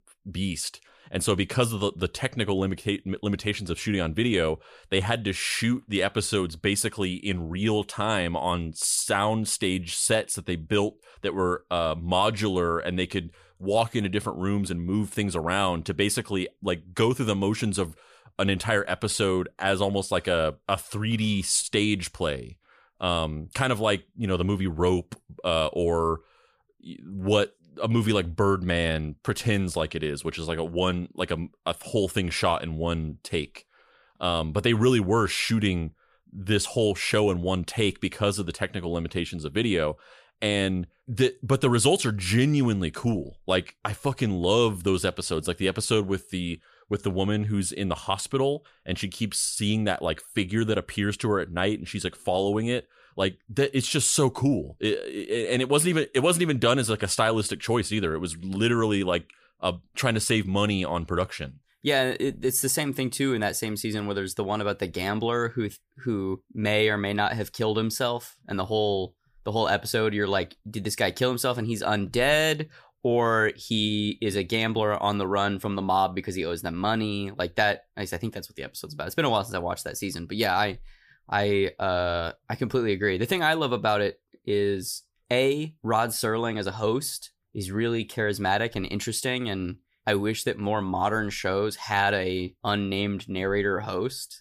beast. And so, because of the, the technical limita- limitations of shooting on video, they had to shoot the episodes basically in real time on sound stage sets that they built that were uh, modular and they could walk into different rooms and move things around to basically like go through the motions of an entire episode as almost like a, a 3D stage play. Um, kind of like, you know, the movie Rope uh, or what a movie like birdman pretends like it is which is like a one like a a whole thing shot in one take um but they really were shooting this whole show in one take because of the technical limitations of video and the but the results are genuinely cool like i fucking love those episodes like the episode with the with the woman who's in the hospital and she keeps seeing that like figure that appears to her at night and she's like following it like that, it's just so cool. And it wasn't even it wasn't even done as like a stylistic choice either. It was literally like a, trying to save money on production. Yeah, it's the same thing too in that same season where there's the one about the gambler who who may or may not have killed himself, and the whole the whole episode. You're like, did this guy kill himself, and he's undead, or he is a gambler on the run from the mob because he owes them money? Like that. I think that's what the episode's about. It's been a while since I watched that season, but yeah, I. I uh I completely agree. The thing I love about it is a Rod Serling as a host. is really charismatic and interesting. And I wish that more modern shows had a unnamed narrator host.